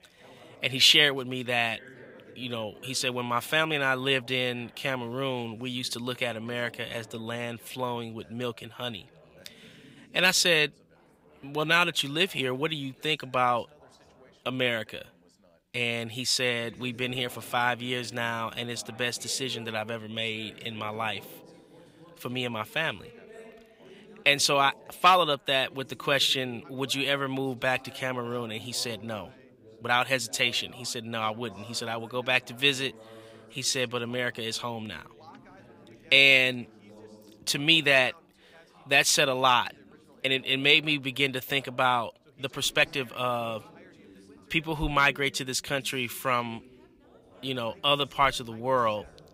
And he shared with me that. You know, he said, when my family and I lived in Cameroon, we used to look at America as the land flowing with milk and honey. And I said, Well, now that you live here, what do you think about America? And he said, We've been here for five years now, and it's the best decision that I've ever made in my life for me and my family. And so I followed up that with the question, Would you ever move back to Cameroon? And he said, No without hesitation he said no i wouldn't he said i will go back to visit he said but america is home now and to me that, that said a lot and it, it made me begin to think about the perspective of people who migrate to this country from you know other parts of the world